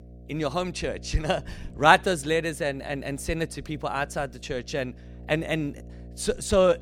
in your home church. You know, write those letters and, and, and send it to people outside the church. And, and, and so so